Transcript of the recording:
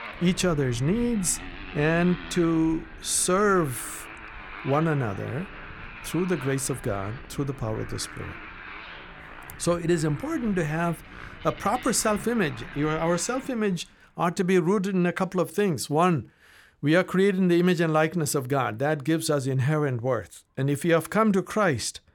each other's needs and to serve one another through the grace of God, through the power of the Spirit. So it is important to have. A proper self image. Our self image ought to be rooted in a couple of things. One, we are created in the image and likeness of God. That gives us inherent worth. And if you have come to Christ,